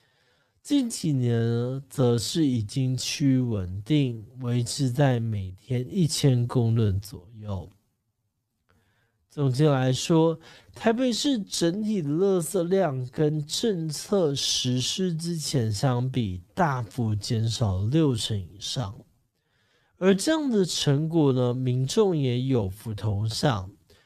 。近几年呢，则是已经趋于稳定，维持在每天一千公吨左右。总结来说，台北市整体的垃圾量跟政策实施之前相比，大幅减少六成以上。而这样的成果呢，民众也有福同享